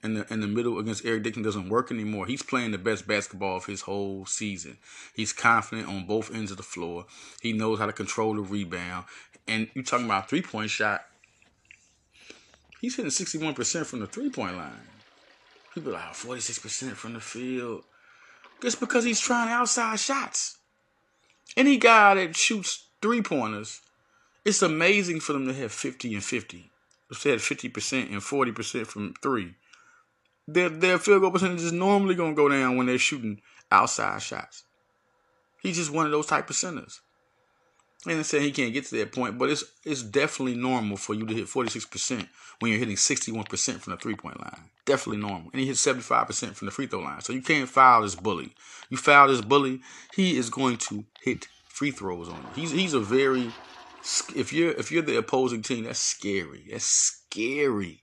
in the in the middle against Eric Dixon doesn't work anymore. He's playing the best basketball of his whole season. He's confident on both ends of the floor. He knows how to control the rebound. And you are talking about three point shot. He's hitting 61% from the three-point line. People are like 46% from the field. Just because he's trying outside shots. Any guy that shoots three-pointers, it's amazing for them to have 50 and 50. If they had 50% and 40% from three, their, their field goal percentage is normally gonna go down when they're shooting outside shots. He's just one of those type of centers. And they say he can't get to that point, but it's it's definitely normal for you to hit 46% when you're hitting 61% from the three-point line. Definitely normal. And he hits 75% from the free throw line. So you can't file this bully. You file this bully, he is going to hit free throws on you. He's he's a very if you if you're the opposing team, that's scary. That's scary